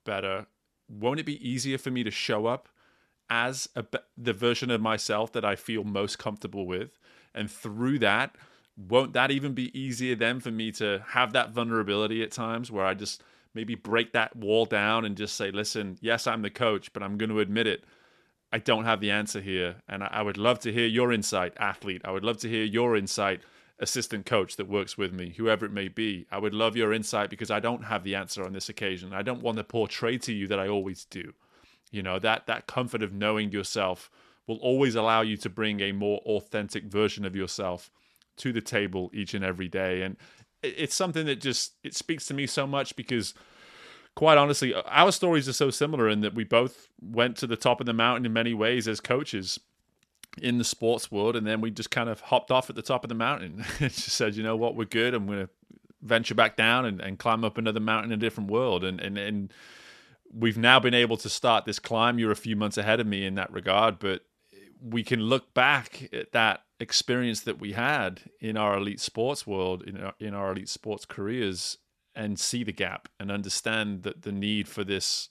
better, won't it be easier for me to show up as a, the version of myself that I feel most comfortable with, and through that. Won't that even be easier then for me to have that vulnerability at times where I just maybe break that wall down and just say, Listen, yes, I'm the coach, but I'm gonna admit it, I don't have the answer here. And I would love to hear your insight, athlete. I would love to hear your insight, assistant coach that works with me, whoever it may be. I would love your insight because I don't have the answer on this occasion. I don't want to portray to you that I always do. You know, that that comfort of knowing yourself will always allow you to bring a more authentic version of yourself to the table each and every day. And it's something that just it speaks to me so much because quite honestly, our stories are so similar in that we both went to the top of the mountain in many ways as coaches in the sports world. And then we just kind of hopped off at the top of the mountain. It just said, you know what, we're good. I'm gonna venture back down and, and climb up another mountain in a different world. And and and we've now been able to start this climb. You're a few months ahead of me in that regard, but we can look back at that Experience that we had in our elite sports world, in our, in our elite sports careers, and see the gap, and understand that the need for this